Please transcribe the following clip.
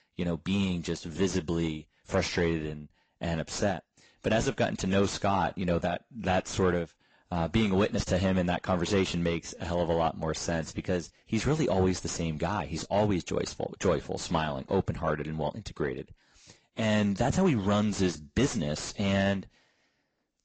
you know being just visibly frustrated and and upset but as i've gotten to know scott you know that that sort of uh, being a witness to him in that conversation makes a hell of a lot more sense because he's really always the same guy. He's always joyful, joyful, smiling, open-hearted, and well-integrated. And that's how he runs his business. And